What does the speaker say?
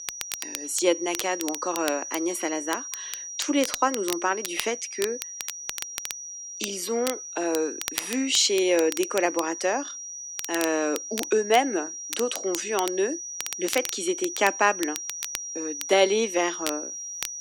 euh, Ziad Nakad ou encore euh, Agnès Salazar. Tous les trois nous ont parlé du fait que ils ont euh, vu chez euh, des collaborateurs euh, ou eux-mêmes, d'autres ont vu en eux le fait qu'ils étaient capables euh, d'aller vers